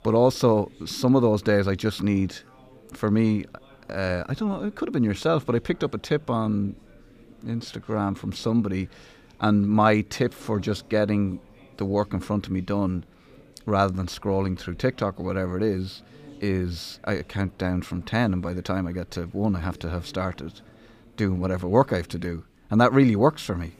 But also, some of those days, I just need, for me, uh, I don't know, it could have been yourself, but I picked up a tip on. Instagram from somebody, and my tip for just getting the work in front of me done, rather than scrolling through TikTok or whatever it is, is I count down from ten, and by the time I get to one, I have to have started doing whatever work I have to do, and that really works for me.